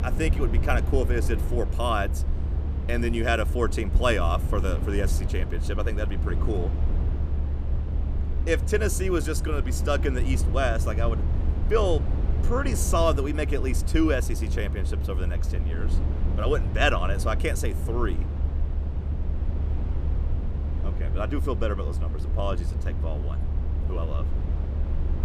I think it would be kind of cool if they just did four pods, and then you had a four team playoff for the for the SEC championship. I think that'd be pretty cool. If Tennessee was just going to be stuck in the East West, like I would feel pretty solid that we make at least two sec championships over the next 10 years but i wouldn't bet on it so i can't say three okay but i do feel better about those numbers apologies to tech ball one who i love